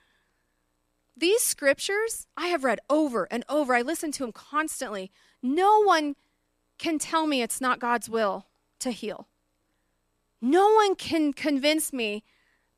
these scriptures, I have read over and over. I listen to them constantly. No one can tell me it's not God's will to heal. No one can convince me.